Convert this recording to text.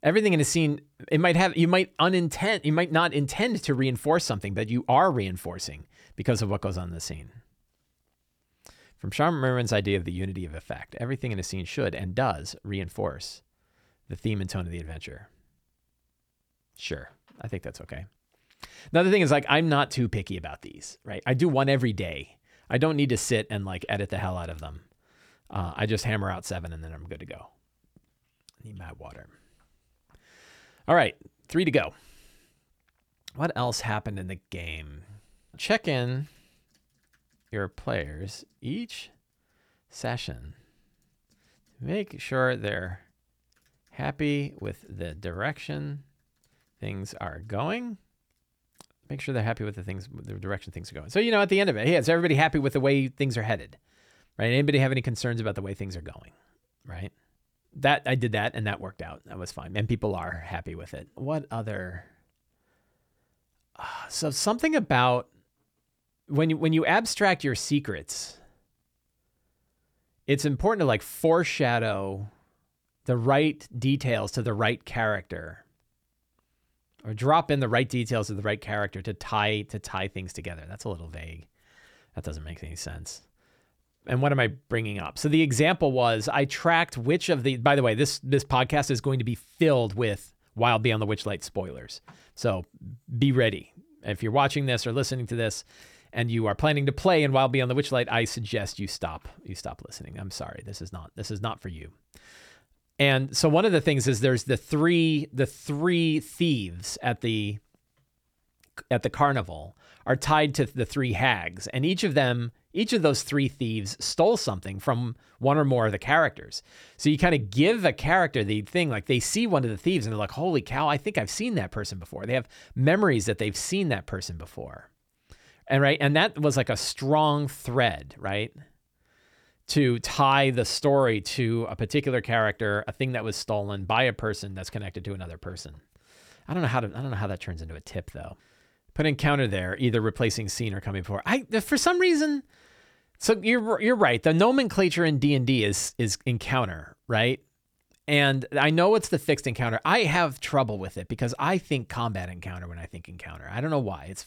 everything in a scene it might have you might unintend you might not intend to reinforce something that you are reinforcing because of what goes on in the scene from Sharma merman's idea of the unity of effect everything in a scene should and does reinforce the theme and tone of the adventure Sure, I think that's okay. Another thing is like, I'm not too picky about these, right? I do one every day. I don't need to sit and like edit the hell out of them. Uh, I just hammer out seven and then I'm good to go. I need my water. All right, three to go. What else happened in the game? Check in your players each session. Make sure they're happy with the direction things are going. make sure they're happy with the things with the direction things are going. So you know at the end of it, yeah, is everybody happy with the way things are headed, right? Anybody have any concerns about the way things are going, right? That I did that and that worked out. that was fine. And people are happy with it. What other So something about when you when you abstract your secrets, it's important to like foreshadow the right details to the right character or drop in the right details of the right character to tie to tie things together. That's a little vague. That doesn't make any sense. And what am I bringing up? So the example was I tracked which of the by the way this this podcast is going to be filled with Wild beyond the witchlight spoilers. So be ready. If you're watching this or listening to this and you are planning to play in Wild beyond the witchlight, I suggest you stop. You stop listening. I'm sorry. This is not this is not for you. And so one of the things is there's the three the three thieves at the at the carnival are tied to the three hags and each of them each of those three thieves stole something from one or more of the characters. So you kind of give a character the thing like they see one of the thieves and they're like holy cow I think I've seen that person before. They have memories that they've seen that person before. And right and that was like a strong thread, right? to tie the story to a particular character, a thing that was stolen by a person that's connected to another person. I don't know how to, I don't know how that turns into a tip though. Put encounter there, either replacing scene or coming forward. I, for some reason, so you're, you're right, the nomenclature in D and d is encounter, right? And I know it's the fixed encounter. I have trouble with it because I think combat encounter when I think encounter. I don't know why. It's